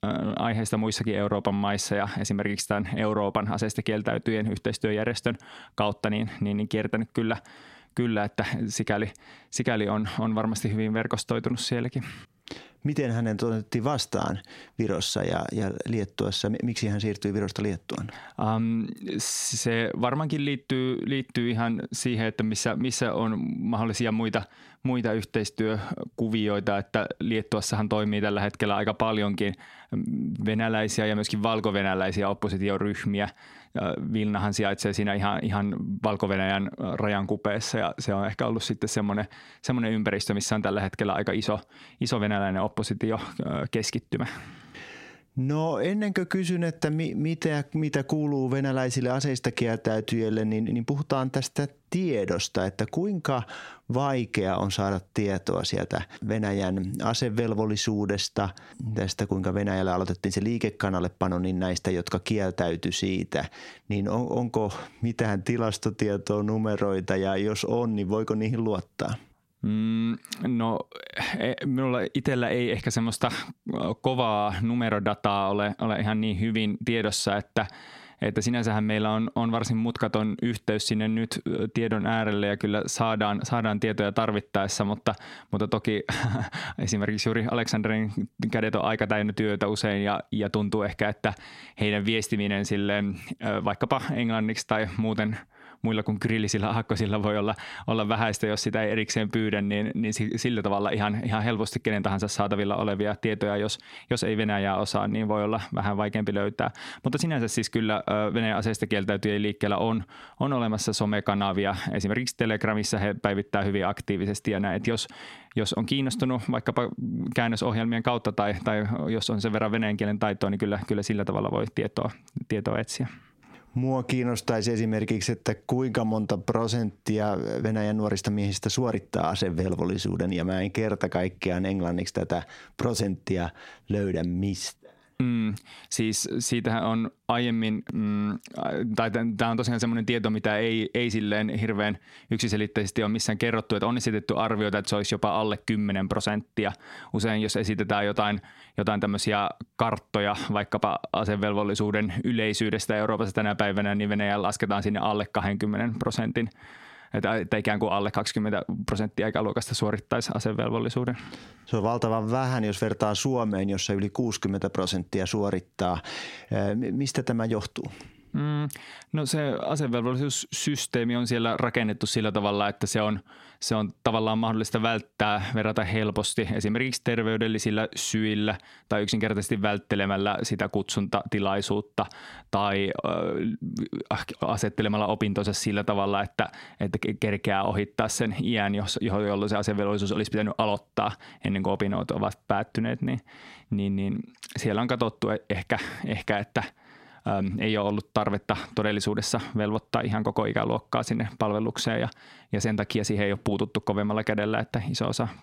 äh, aiheista muissakin Euroopan maissa ja esimerkiksi tämän Euroopan aseista kieltäytyjen yhteistyöjärjestön kautta, niin, niin, niin kiertänyt kyllä, kyllä, että sikäli. Sikäli on, on varmasti hyvin verkostoitunut sielläkin. Miten hänen otettiin vastaan Virossa ja, ja Liettuassa? Miksi hän siirtyi Virosta Liettuaan? Um, se varmaankin liittyy, liittyy ihan siihen, että missä, missä on mahdollisia muita, muita yhteistyökuvioita. että Liettuassahan toimii tällä hetkellä aika paljonkin venäläisiä ja myöskin valkovenäläisiä oppositioryhmiä. Ja Vilnahan sijaitsee siinä ihan, ihan Valko-Venäjän rajan kupeessa. Se on ehkä ollut sitten semmoinen, semmoinen ympäristö, missä on tällä hetkellä aika iso, iso venäläinen oppositio keskittymä. No ennen kuin kysyn, että mi- mitä, mitä kuuluu venäläisille aseista kieltäytyjille, niin, niin puhutaan tästä tiedosta, että kuinka Vaikea on saada tietoa sieltä Venäjän asevelvollisuudesta, tästä kuinka Venäjällä aloitettiin se liikekanallepano, niin näistä, jotka kieltäytyy siitä. Niin on, onko mitään tilastotietoa, numeroita ja jos on, niin voiko niihin luottaa? Mm, no minulla itsellä ei ehkä semmoista kovaa numerodataa ole, ole ihan niin hyvin tiedossa, että että sinänsähän meillä on, on, varsin mutkaton yhteys sinne nyt tiedon äärelle ja kyllä saadaan, saadaan tietoja tarvittaessa, mutta, mutta toki esimerkiksi juuri Aleksandrin kädet on aika täynnä työtä usein ja, ja tuntuu ehkä, että heidän viestiminen silleen, vaikkapa englanniksi tai muuten muilla kuin grillisillä aakkosilla voi olla, olla vähäistä, jos sitä ei erikseen pyydä, niin, niin sillä tavalla ihan, ihan, helposti kenen tahansa saatavilla olevia tietoja, jos, jos, ei Venäjää osaa, niin voi olla vähän vaikeampi löytää. Mutta sinänsä siis kyllä Venäjän aseista kieltäytyjen liikkeellä on, on, olemassa somekanavia. Esimerkiksi Telegramissa he päivittää hyvin aktiivisesti ja näin, Et jos jos on kiinnostunut vaikkapa käännösohjelmien kautta tai, tai, jos on sen verran venäjän kielen taitoa, niin kyllä, kyllä sillä tavalla voi tietoa, tietoa etsiä. Mua kiinnostaisi esimerkiksi, että kuinka monta prosenttia Venäjän nuorista miehistä suorittaa asevelvollisuuden, ja mä en kerta kaikkiaan englanniksi tätä prosenttia löydä mistä. Mm, siis siitähän on aiemmin, mm, tai t- tämä on tosiaan semmoinen tieto, mitä ei, ei silleen hirveän yksiselitteisesti ole missään kerrottu, että on esitetty arvioita, että se olisi jopa alle 10 prosenttia. Usein jos esitetään jotain jotain tämmöisiä karttoja vaikkapa asevelvollisuuden yleisyydestä Euroopassa tänä päivänä, niin Venäjä lasketaan sinne alle 20 prosentin, että, että ikään kuin alle 20 prosenttia ikäluokasta suorittaisi asevelvollisuuden. Se on valtavan vähän, jos vertaa Suomeen, jossa yli 60 prosenttia suorittaa. Mistä tämä johtuu? Mm, no se asevelvollisuussysteemi on siellä rakennettu sillä tavalla, että se on se on tavallaan mahdollista välttää, verrata helposti esimerkiksi terveydellisillä syillä tai yksinkertaisesti välttelemällä sitä kutsuntatilaisuutta tai äh, asettelemalla opintonsa sillä tavalla, että, että kerkeää ohittaa sen iän, jos, jolloin se asianvelvollisuus olisi pitänyt aloittaa ennen kuin opinnot ovat päättyneet. Niin, niin, niin siellä on katsottu että ehkä, ehkä, että äm, ei ole ollut tarvetta todellisuudessa velvoittaa ihan koko ikäluokkaa sinne palvelukseen. Ja, ja sen takia siihen ei ole puututtu kovemmalla kädellä, että iso osa